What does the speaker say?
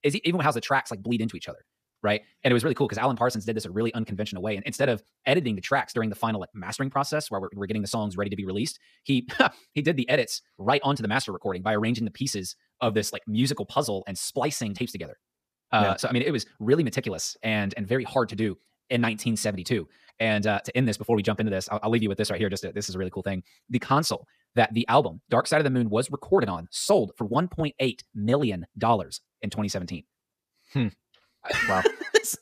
is he, even how's the tracks like bleed into each other, right? And it was really cool because Alan Parsons did this in a really unconventional way. And instead of editing the tracks during the final like mastering process where we're we're getting the songs ready to be released, he he did the edits. Right onto the master recording by arranging the pieces of this like musical puzzle and splicing tapes together. Uh, yeah. so I mean it was really meticulous and and very hard to do in 1972. And uh, to end this before we jump into this, I'll, I'll leave you with this right here just to, this is a really cool thing. The console that the album, Dark Side of the Moon was recorded on sold for 1.8 million dollars in 2017. Hmm. Wow. that's,